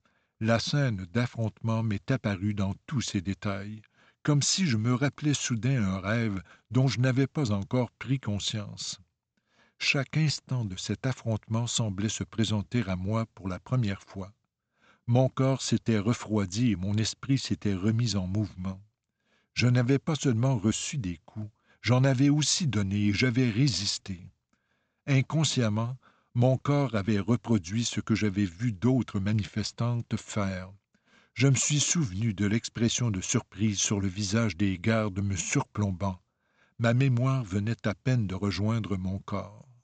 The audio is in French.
la scène d'affrontement m'est apparue dans tous ses détails, comme si je me rappelais soudain un rêve dont je n'avais pas encore pris conscience. Chaque instant de cet affrontement semblait se présenter à moi pour la première fois. Mon corps s'était refroidi et mon esprit s'était remis en mouvement. Je n'avais pas seulement reçu des coups, j'en avais aussi donné et j'avais résisté. Inconsciemment, mon corps avait reproduit ce que j'avais vu d'autres manifestantes faire. Je me suis souvenu de l'expression de surprise sur le visage des gardes me surplombant. Ma mémoire venait à peine de rejoindre mon corps.